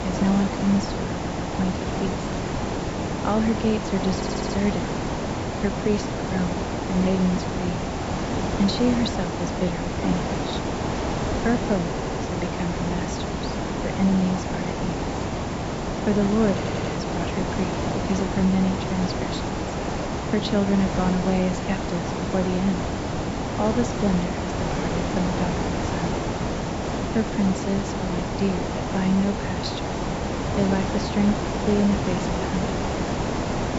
no one comes to her appointed feasts. All her gates are deserted. Her priests groan, her maidens grieve, and she herself is bitter with anguish. Her foes have become her masters, her enemies are at ease. For the Lord has brought her grief because of her many transgressions. Her children have gone away as captives before the enemy. All the splendor has departed from the daughter of Zion. Her princes are like deer that find no pasture. They lack the strength to flee in the face of the hunter.